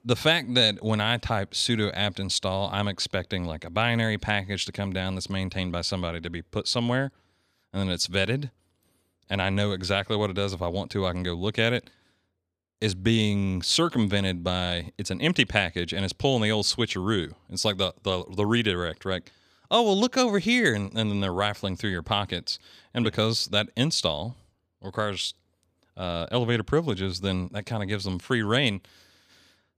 The fact that when I type sudo apt install, I'm expecting like a binary package to come down that's maintained by somebody to be put somewhere and then it's vetted and I know exactly what it does. If I want to, I can go look at it is being circumvented by it's an empty package and it's pulling the old switcheroo. It's like the the, the redirect, right? Oh well look over here and, and then they're rifling through your pockets. And because that install requires uh elevator privileges, then that kind of gives them free reign.